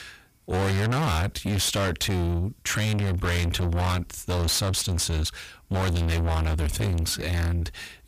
or you're not, you start to train your brain to want those substances. More than they want other things. And